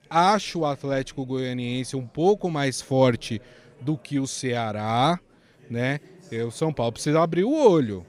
Acho o Atlético Goianiense um pouco mais forte do que o Ceará. né e O São Paulo precisa abrir o olho